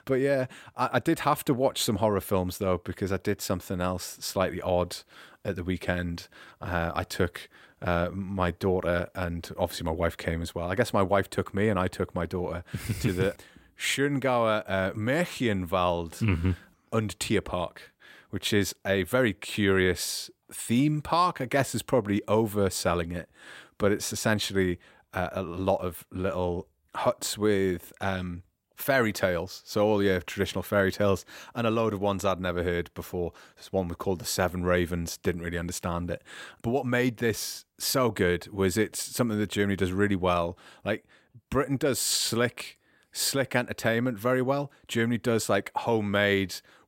But yeah, I, I did have to watch some horror films, though, because I did something else slightly odd at the weekend. Uh, I took uh, my daughter, and obviously my wife came as well. I guess my wife took me and I took my daughter to the Schöngauer uh, Märchenwald, mm-hmm undertier Park, which is a very curious theme park, I guess is probably overselling it, but it's essentially uh, a lot of little huts with um, fairy tales. So all the yeah, traditional fairy tales and a load of ones I'd never heard before. This one was called the Seven Ravens. Didn't really understand it, but what made this so good was it's something that Germany does really well. Like Britain does slick. Slick entertainment very well. Germany does like homemade.